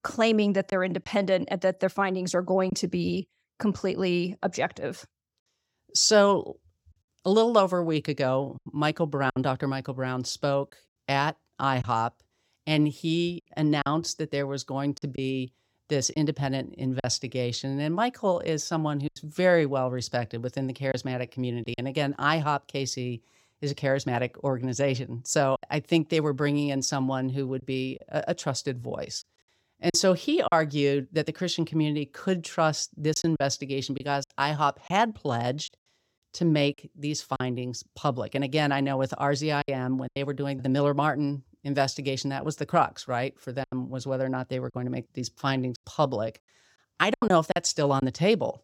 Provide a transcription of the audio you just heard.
claiming that they're independent and that their findings are going to be completely objective. So, a little over a week ago, Michael Brown, Dr. Michael Brown, spoke at IHOP and he announced that there was going to be this independent investigation. And Michael is someone who's very well respected within the charismatic community. And again, IHOP, Casey. Is a charismatic organization. So I think they were bringing in someone who would be a, a trusted voice. And so he argued that the Christian community could trust this investigation because IHOP had pledged to make these findings public. And again, I know with RZIM, when they were doing the Miller Martin investigation, that was the crux, right, for them, was whether or not they were going to make these findings public i don't know if that's still on the table